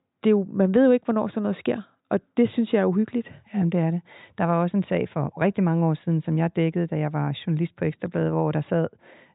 det er jo, man ved jo ikke, hvornår sådan noget sker, og det synes jeg er uhyggeligt. Jamen det er det. Der var også en sag for rigtig mange år siden, som jeg dækkede, da jeg var journalist på Ekstrabladet, hvor der sad